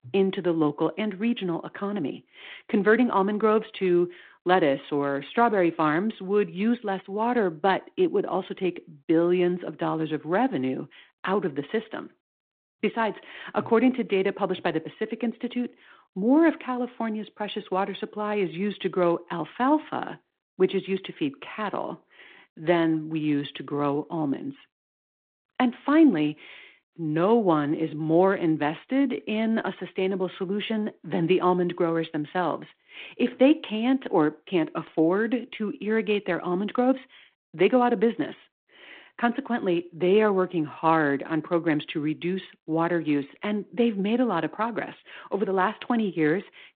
into the local and regional economy. Converting almond groves to lettuce or strawberry farms would use less water, but it would also take billions of dollars of revenue out of the system. Besides, according to data published by the Pacific Institute, more of California's precious water supply is used to grow alfalfa, which is used to feed cattle, than we use to grow almonds. And finally, no one is more invested in a sustainable solution than the almond growers themselves. If they can't or can't afford to irrigate their almond groves, they go out of business. Consequently, they are working hard on programs to reduce water use, and they've made a lot of progress. Over the last 20 years,